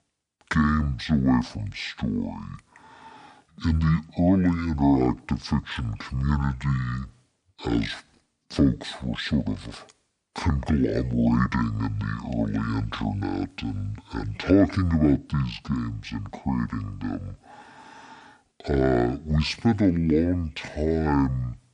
games away from story in the early interactive fiction community as folks were sort of conglomerating in the early internet and and talking about these games and creating them uh we spent a long time